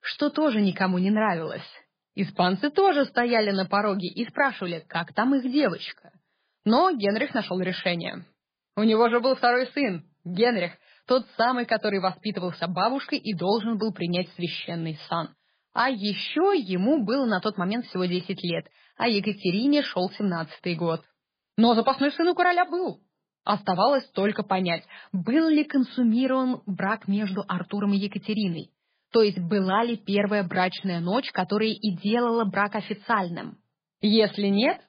что тоже никому не нравилось. Испанцы тоже стояли на пороге и спрашивали, как там их девочка. Но Генрих нашел решение. У него же был второй сын, Генрих, тот самый, который воспитывался бабушкой и должен был принять священный сан. А еще ему было на тот момент всего 10 лет, а Екатерине шел 17-й год. Но запасной сын у короля был. Оставалось только понять, был ли консумирован брак между Артуром и Екатериной. То есть была ли первая брачная ночь, которая и делала брак официальным? Если нет,